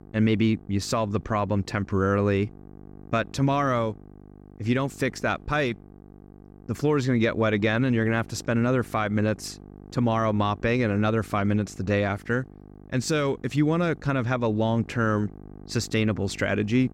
and maybe you solve the problem temporarily. But tomorrow, if you don't fix that pipe, the floor is going to get wet again and you're going to have to spend another five minutes tomorrow mopping and another five minutes the day after. And so, if you want to kind of have a long term sustainable strategy,